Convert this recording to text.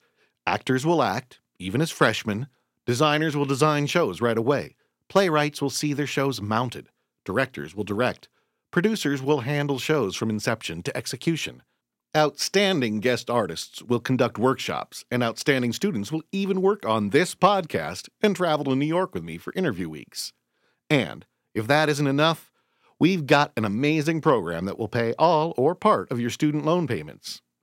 Actors will act, even as freshmen. Designers will design shows right away. Playwrights will see their shows mounted. Directors will direct. Producers will handle shows from inception to execution. Outstanding guest artists will conduct workshops, and outstanding students will even work on this podcast and travel to New York with me for interview weeks. And if that isn't enough, we've got an amazing program that will pay all or part of your student loan payments,